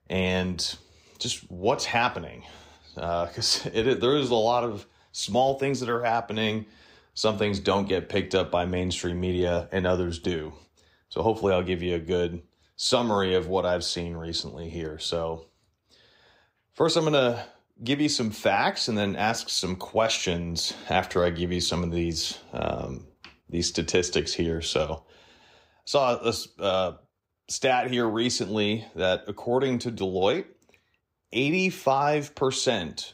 and just what's happening. Because uh, there is a lot of small things that are happening. Some things don't get picked up by mainstream media, and others do. So, hopefully, I'll give you a good summary of what I've seen recently here. So, first, I'm going to give you some facts and then ask some questions after I give you some of these. Um, these statistics here so i saw a uh, stat here recently that according to deloitte